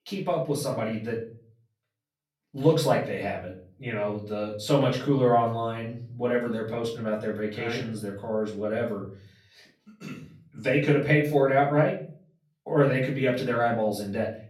keep up with somebody that looks like they have it you know the so much cooler online whatever they're posting about their vacations right. their cars whatever they could have paid for it outright or they could be up to their eyeballs in debt